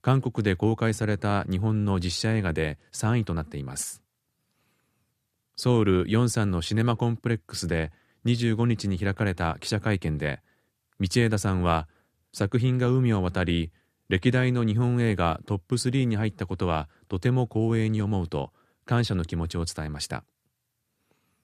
韓国で公開された日本の実写映画で3位となっていますソウル4さんのシネマコンプレックスで25日に開かれた記者会見で道枝さんは作品が海を渡り歴代の日本映画トップ3に入ったことはとても光栄に思うと感謝の気持ちを伝えました